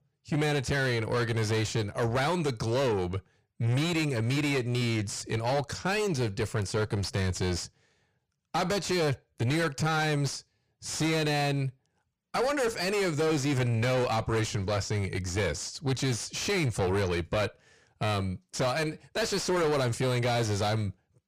humanitarian organization around the globe meeting immediate needs in all kinds of different circumstances i bet you the new york times cnn i wonder if any of those even know operation blessing exists which is shameful really but um so and that's just sort of what i'm feeling guys is i'm